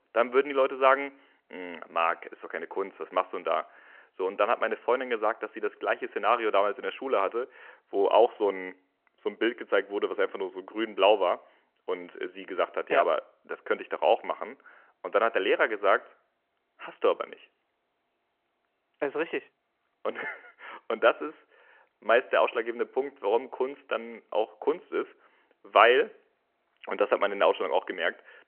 Dann würden die Leute sagen: mm, Marc, ist doch keine Kunst, was machst du denn da? So Und dann hat meine Freundin gesagt, dass sie das gleiche Szenario damals in der Schule hatte, wo auch so ein, so ein Bild gezeigt wurde, was einfach nur so grün-blau war. Und sie gesagt hat: ja. ja, aber das könnte ich doch auch machen. Und dann hat der Lehrer gesagt: Hast du aber nicht. Das ist richtig. Und, und das ist meist der ausschlaggebende Punkt, warum Kunst dann auch Kunst ist, weil, und das hat man in der Ausstellung auch gemerkt,